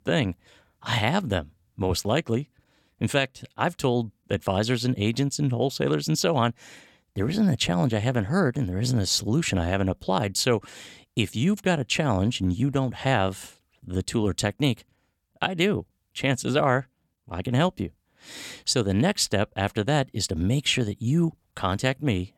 thing, I have them, most likely. In fact, I've told advisors and agents and wholesalers and so on, there isn't a challenge I haven't heard, and there isn't a solution I haven't applied. So if you've got a challenge and you don't have the tool or technique, I do. Chances are I can help you. So, the next step after that is to make sure that you contact me